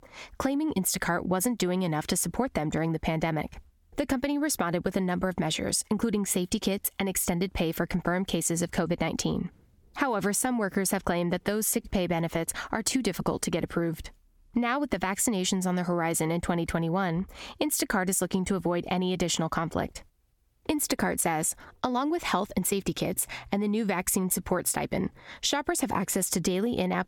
claiming Instacart wasn't doing enough to support them during the pandemic. The company responded with a number of measures, including safety kits and extended pay for confirmed cases of COVID 19. However, some workers have claimed that those sick pay benefits are too difficult to get approved. Now, with the vaccinations on the horizon in 2021, Instacart is looking to avoid any additional conflict. Instacart says, along with health and safety kits and the new vaccine support stipend, shoppers have access to daily in app